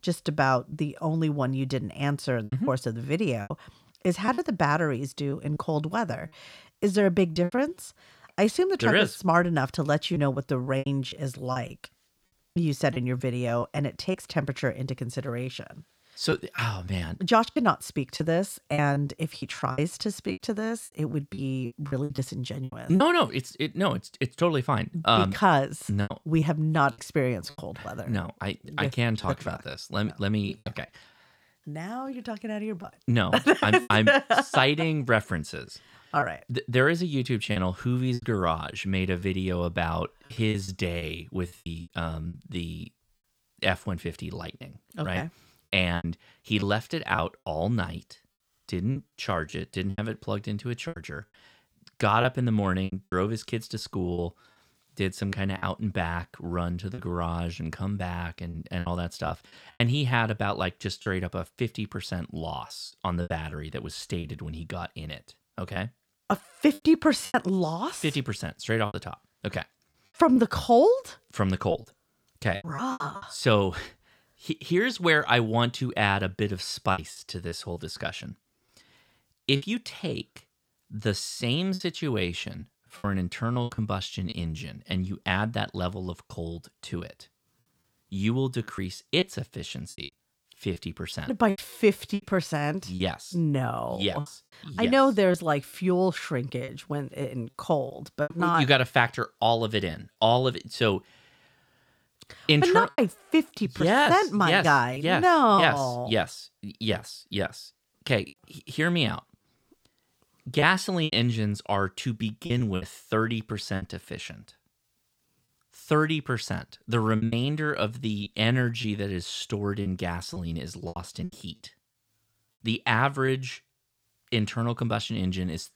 just about the only one you didn't answer in the mm-hmm. course of the video, is how do the batteries do in cold weather? Is there a big difference? I assume the truck is. is smart enough to let you know what the range is like. You said in your video, and it takes temperature into consideration. So, oh man, Josh cannot speak to this, and if he tries to speak to this, it would be really disingenuous. No, no, it's it. No, it's it's totally fine um, because no, we have not experienced cold weather. No, I I can talk, talk about this. Let me no, let me yeah. okay. Now you're talking out of your butt. No, I'm, I'm citing references. All right. Th- there is a YouTube channel, Hoovy's Garage, made a video about his day with the um, the F one fifty Lightning, okay. right? And he left it out all night, didn't charge it, didn't have it plugged into a charger. Got up in the morning, drove his kids to school, did some kind of out and back run to the garage and come back and, and all that stuff. And he had about like just straight up a fifty percent loss on the battery that was stated when he got in it. Okay. A 50% loss? 50% straight off the top. Okay. From the cold? From the cold. Okay. Raw. So he- here's where I want to add a bit of spice to this whole discussion. If you take the same situation for an internal combustion engine and you add that level of cold to it, you will decrease its efficiency. Fifty percent by fifty percent. Yes. No. Yes. yes. I know there's like fuel shrinkage when in cold, but you, not. You got to factor all of it in, all of it. So, in but tr- not by fifty yes. percent, my yes. guy. Yes. No. Yes. Yes. Yes. Yes. Okay, H- hear me out. Gasoline engines are to begin with thirty percent efficient. 30%. The remainder of the energy that is stored in gasoline is lost in heat. The average internal combustion engine is